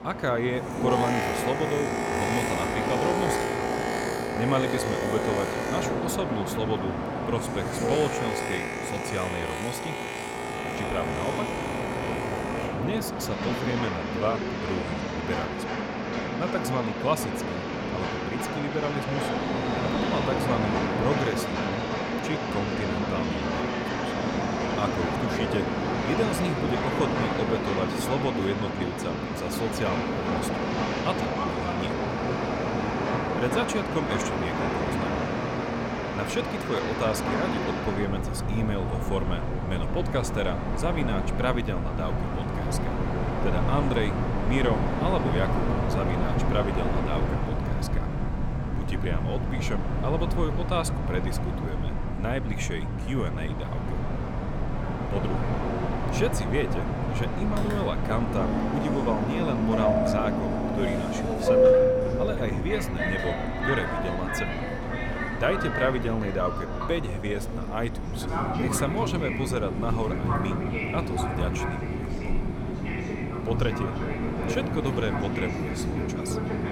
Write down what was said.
Aká je v porovnaní so slobodou hodnota napríklad rovnosti? Nemali by sme obetovať našu osobnú slobodu v prospech spoločenskej sociálnej rovnosti? Či práve naopak? Dnes sa pozrieme na dva druhy liberalizmu na tzv. klasický alebo britský liberalizmus a potom na tzv. progresívny či kontinentálny liberalizmus. Ako už tušíte, jeden z nich bude ochotný obetovať slobodu jednotlivca za sociálnu rovnosť a ten druhý nie. Pred začiatkom ešte niekoľko oznamov. Na všetky tvoje otázky radi odpovieme cez e-mail vo forme meno podcastera zavináč pravidelná teda Andrej Miro alebo Jakub zavináč pravidelná dávka Buď ti priamo odpíšem, alebo tvoju otázku prediskutujeme v najbližšej Q&A dávke. Po druhé, všetci viete, že Immanuela Kanta udivoval nielen morálny zákon, ktorý našiel v sebe, ale aj hviezdne nebo, ktoré videl nad sebou. Dajte pravidelnej dávke 5 hviezd na iTunes, nech sa môžeme pozerať nahor aj my, a to s vďačným údivom. A po tretie, Všetko dobré potrebuje svoj čas.